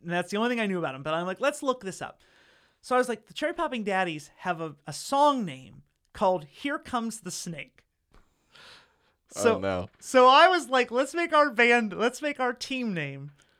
And that's the only thing I knew about them, but I'm like let's look this up. So I was like, the Cherry Popping Daddies have a, a song name called "Here Comes the Snake." Oh so, no! So I was like, let's make our band, let's make our team name.